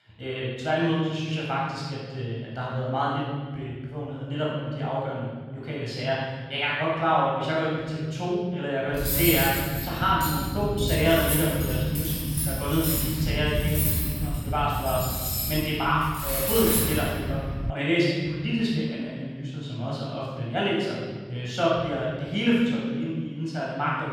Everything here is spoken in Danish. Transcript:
Tværtimod, så synes jeg faktisk, at der har været meget lidt bevågenhed, netop om de afgørende lokale sager. Ja, jeg er godt klar over, at hvis jeg går ind på TV2, eller jeg går ind på DR, så har de nogle få sager, der ligger på deres newsfeed, der går ned i sager i enkelte kommuner, bevares, bevares, men det er bare overhovedet ikke det, der fylder. Og når jeg læser de politiske analyser, som også er ofte dem, jeg læser, så bliver det hele fortolket ind i interne